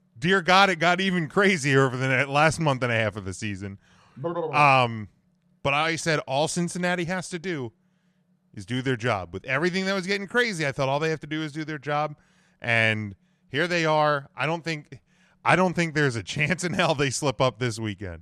dear God, it got even crazier over the last month and a half of the season. Um, but I said all Cincinnati has to do. Is do their job with everything that was getting crazy. I thought all they have to do is do their job, and here they are. I don't think, I don't think there's a chance in hell they slip up this